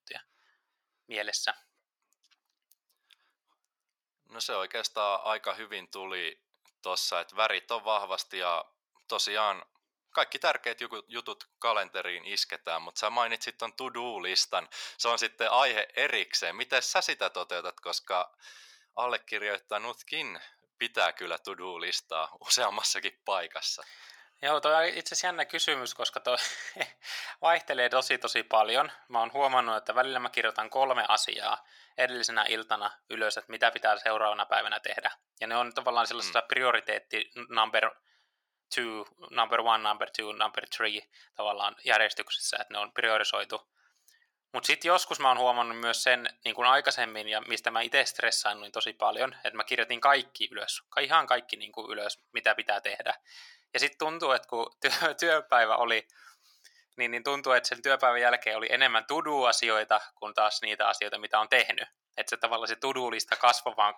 mielessä? No se oikeastaan aika hyvin tuli tuossa, että värit on vahvasti, ja tosiaan kaikki tärkeät jutut kalenteriin isketään, mutta sä mainitsit ton to-do-listan. Se on sitten aihe erikseen. Miten sä sitä toteutat, koska allekirjoittanutkin pitää kyllä to-do-listaa useammassakin paikassa? Joo, toi on itse asiassa jännä kysymys, koska toi vaihtelee tosi tosi paljon. Mä oon huomannut, että välillä mä kirjoitan kolme asiaa edellisenä iltana ylös, että mitä pitää seuraavana päivänä tehdä. Ja ne on tavallaan prioriteetti hmm. prioriteettinumber... To, number one, number two, number three tavallaan järjestyksessä, että ne on priorisoitu. Mutta sitten joskus mä oon huomannut myös sen niin aikaisemmin, ja mistä mä itse stressaan niin tosi paljon, että mä kirjoitin kaikki ylös, ihan kaikki ylös, mitä pitää tehdä. Ja sitten tuntuu, että kun työpäivä oli, niin tuntuu, että sen työpäivän jälkeen oli enemmän tudu-asioita kuin taas niitä asioita, mitä on tehnyt että se tavallaan se to vaan